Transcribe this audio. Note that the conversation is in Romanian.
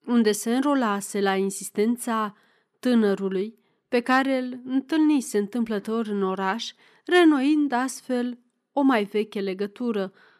unde se înrolase la insistența tânărului pe care îl întâlnise întâmplător în oraș, renoind astfel o mai veche legătură.